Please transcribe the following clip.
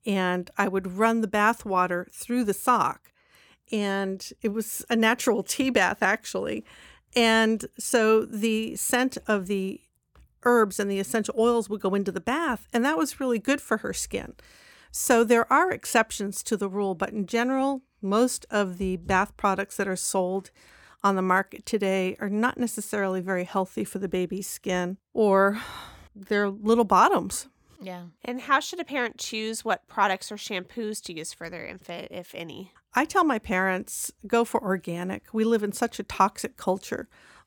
and I would run the bath water through the sock. And it was a natural tea bath, actually. And so the scent of the herbs and the essential oils would go into the bath, and that was really good for her skin. So, there are exceptions to the rule, but in general, most of the bath products that are sold on the market today are not necessarily very healthy for the baby's skin or their little bottoms. Yeah. And how should a parent choose what products or shampoos to use for their infant, if any? I tell my parents go for organic. We live in such a toxic culture